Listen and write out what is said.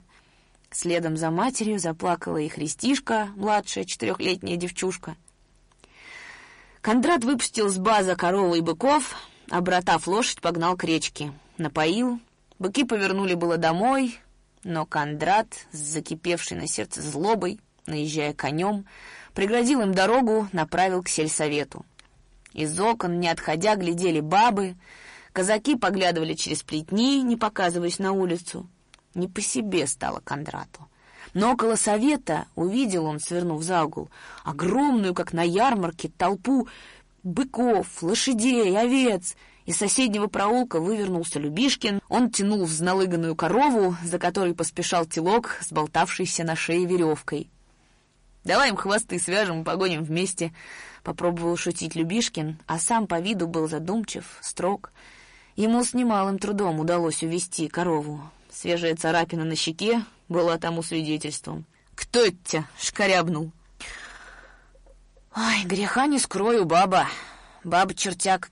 Следом за матерью заплакала и Христишка, младшая четырехлетняя девчушка. Кондрат выпустил с база коровы и быков, обратав а лошадь, погнал к речке, напоил, Быки повернули было домой, но Кондрат, закипевший на сердце злобой, наезжая конем, преградил им дорогу, направил к сельсовету. Из окон, не отходя, глядели бабы, казаки поглядывали через плетни, не показываясь на улицу. Не по себе стало Кондрату. Но около совета увидел он, свернув за угол, огромную, как на ярмарке, толпу быков, лошадей, овец — из соседнего проулка вывернулся Любишкин. Он тянул взналыганную корову, за которой поспешал телок с болтавшейся на шее веревкой. «Давай им хвосты свяжем и погоним вместе», — попробовал шутить Любишкин, а сам по виду был задумчив, строг. Ему с немалым трудом удалось увести корову. Свежая царапина на щеке была тому свидетельством. «Кто это тебя шкарябнул?» «Ой, греха не скрою, баба», Баба чертяк